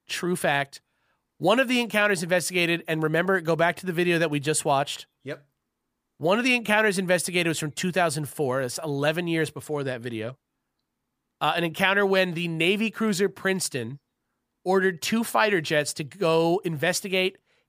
true fact. One of the encounters investigated, and remember, go back to the video that we just watched. Yep. One of the encounters investigated was from 2004. That's 11 years before that video. Uh, an encounter when the Navy cruiser Princeton ordered two fighter jets to go investigate.